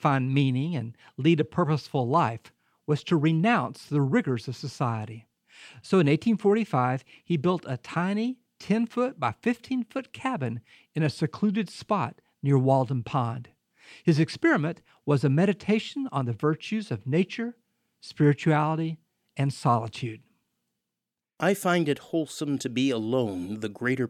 meaning and lead a purposeful life was to renounce the rigors of society. So in 1845, he built a tiny 10-foot by 15-foot cabin in a secluded spot near Walden Pond. His experiment was a meditation on the virtues of nature, spirituality, and solitude. I find it wholesome to be alone the greater